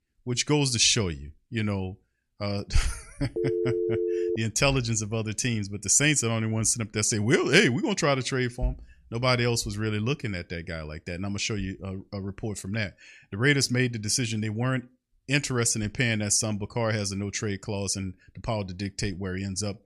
which goes to show you, you know, uh the intelligence of other teams. But the Saints are the only ones that up there say, Well, hey, we're gonna try to trade for him. Nobody else was really looking at that guy like that. And I'm gonna show you a, a report from that. The Raiders made the decision they weren't interested in paying that sum but car has a no trade clause and the power to dictate where he ends up